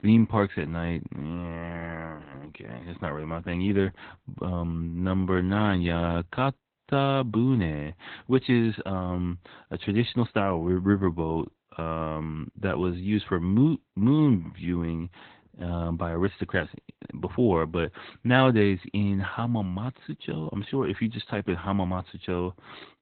parks at night eh, okay that's not really my thing either um number nine yeah katabune which is um a traditional style riverboat um that was used for moon viewing um, by aristocrats before but nowadays in Hamamatsucho I'm sure if you just type in Hamamatsucho